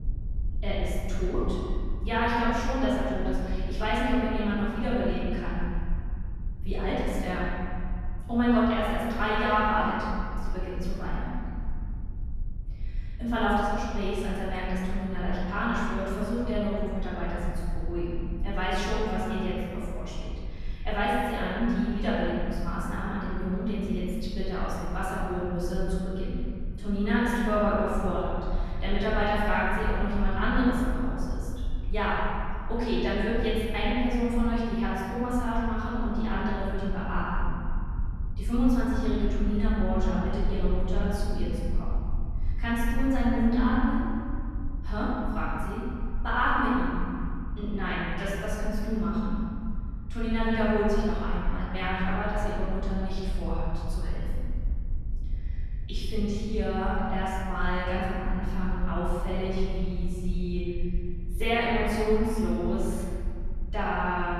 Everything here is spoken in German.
Er ist tot? Ja, ich glaube schon, dass er tot ist. Ich weiß nicht, ob ihn jemand noch wiederbeleben kann. Wie alt ist er? Oh mein Gott, er ist erst drei Jahre alt. Sie beginnt zu weinen. Im Verlauf des Gesprächs, als er merkt, dass Tonina leicht panisch wird, versucht der Notrufmitarbeiter, sie zu beruhigen. Er weiß schon, was ihr jetzt bevorsteht. Er weist sie an, die Wiederbelebungsmaßnahmen an dem Jungen, den sie jetzt bitte aus dem Wasser holen müsse, zu beginnen. Tonina ist hörbar überfordert. Der Mitarbeiter fragt sie, ob noch jemand anderes im Haus ist. Ja. Okay, dann wird jetzt eine Person von euch die Herzdruckmassage machen und die andere wird ihn beatmen. Die 25-jährige Tonina Borgia bittet ihre Mutter, zu ihr zu kommen. Kannst du in seinen Mund atmen? Hä? fragt sie. Beatme ihn. Nein, das, das kannst du machen. Tonina wiederholt sich noch einmal, merkt aber, dass ihre Mutter nicht vorhat zu helfen. Ich finde hier erstmal ganz am Anfang auffällig, wie sie sehr emotionslos da